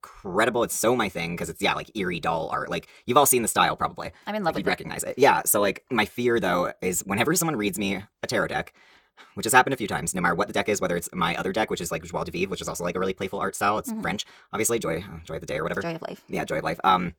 It's so my thing cuz it's yeah, like eerie doll art. Like you've all seen the style probably. I'm in love like, with it. You'd that. recognize it. Yeah, so like my fear though is whenever someone reads me a tarot deck which has happened a few times. No matter what the deck is, whether it's my other deck, which is like Joie de Vivre, which is also like a really playful art style, it's mm-hmm. French, obviously. Joy, uh, joy of the day, or whatever. The joy of life. Yeah, joy of life. Um,